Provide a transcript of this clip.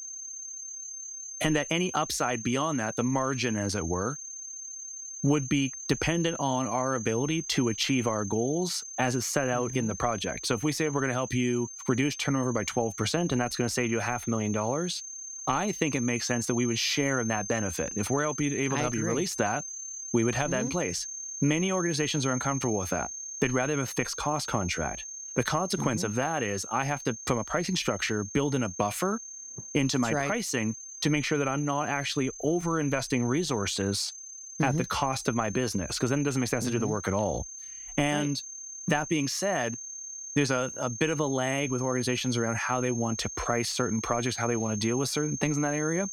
and that any upside beyond that, the margin as it were, would be dependent on our ability to achieve our goals as it's set out mm-hmm. in the project. So, if we say we're going to help you reduce turnover by 12%, and that's going to save you a half a million dollars, I think it makes sense that we would share in that benefit. If we're LB able to help you release that, we would have mm-hmm. that in place. Many organizations are uncomfortable with that. They'd rather have a fixed cost contract. The consequence mm-hmm. of that is I have to, from a pricing structure, build in a buffer into that's my right. pricing to make sure that i'm not actually overinvesting resources mm-hmm. at the cost of my business because then it doesn't make sense mm-hmm. to do the work at all. and right. that being said, there's a, a bit of a lag with organizations around how they want to price certain projects, how they want to deal with certain things in that area.